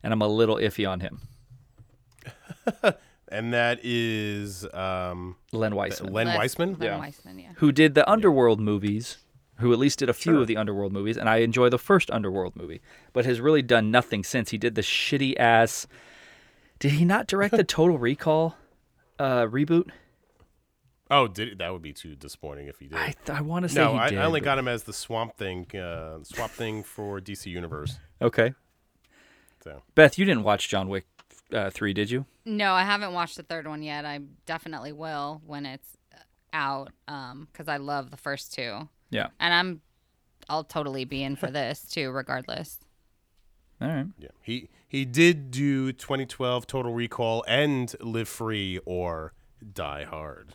and I'm a little iffy on him. And that is um, Len Weissman, Len Len Weissman, yeah. yeah. Who did the Underworld movies? Who at least did a few of the Underworld movies? And I enjoy the first Underworld movie, but has really done nothing since. He did the shitty ass. Did he not direct the Total Recall uh, reboot? Oh, did that would be too disappointing if he did. I want to say no. I I only got him as the Swamp thing, uh, Swamp thing for DC Universe. Okay. Beth, you didn't watch John Wick uh, three, did you? no i haven't watched the third one yet i definitely will when it's out because um, i love the first two yeah and i'm i'll totally be in for this too regardless all right yeah he he did do 2012 total recall and live free or die hard